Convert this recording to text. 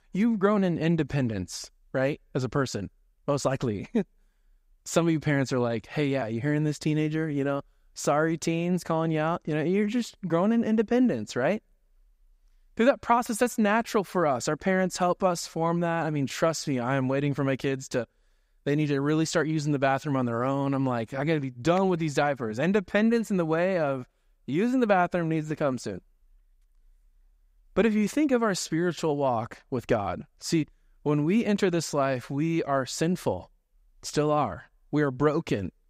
you've grown in independence, right? As a person, most likely. Some of you parents are like, hey, yeah, you hearing this, teenager? You know, sorry, teens calling you out. You know, you're just growing in independence, right? Through that process, that's natural for us. Our parents help us form that. I mean, trust me, I am waiting for my kids to. They need to really start using the bathroom on their own. I'm like, I gotta be done with these diapers. Independence in the way of using the bathroom needs to come soon. But if you think of our spiritual walk with God, see, when we enter this life, we are sinful, still are. We are broken.